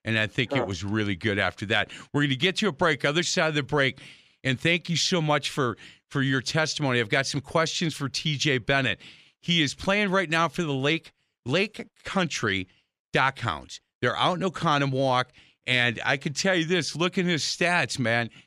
And I think sure. it was really good after that. We're going to get to a break. Other side of the break. And thank you so much for... For your testimony. I've got some questions for TJ Bennett. He is playing right now for the Lake Lake Country Dockhounds. They're out in O'Connell walk And I can tell you this look at his stats, man.